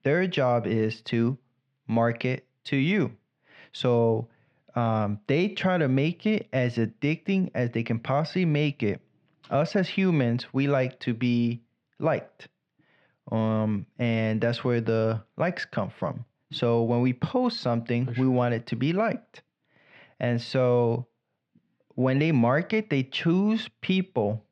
their job is to market to you. So, um, they try to make it as addicting as they can possibly make it. Us as humans, we like to be liked. Um, and that's where the likes come from. So when we post something, sure. we want it to be liked. And so when they market, they choose people,